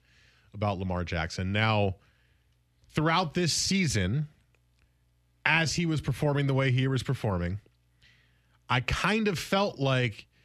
about Lamar Jackson. Now, throughout this season, as he was performing the way he was performing, I kind of felt like